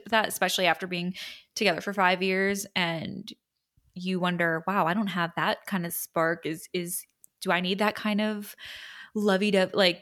that, especially after being together for five years, and you wonder, wow, I don't have that kind of spark. Is is do I need that kind of lovey to like